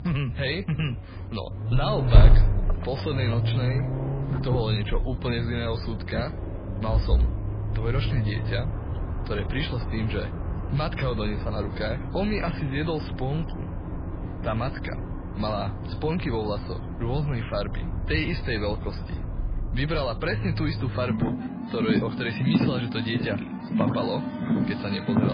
Hej? no, naopak, poslednej nočnej, to bolo niečo úplne z iného súdka, mal som dvojročné dieťa, ktoré prišlo s tým, že matka ho doniesla na rukách. On mi asi zjedol sponku. Tá matka mala sponky vo vlasoch rôznej farby, tej istej veľkosti, Vybrala presne tú istú farbu, ktorú, o ktorej si myslela, že to dieťa spapalo, keď sa